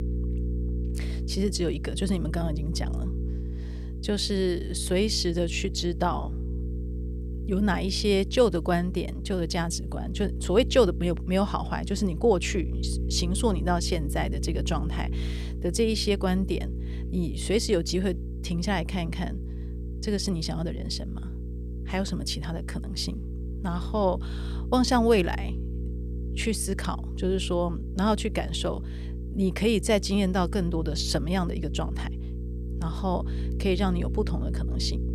，其实只有一个，就是你们刚刚已经讲了。就是随时的去知道有哪一些旧的观点、旧的价值观，就所谓旧的没有没有好坏，就是你过去行塑你到现在的这个状态的这一些观点，你随时有机会停下来看一看，这个是你想要的人生吗？还有什么其他的可能性？然后望向未来去思考，就是说，然后去感受，你可以再经验到更多的什么样的一个状态。然后可以让你有不同的可能性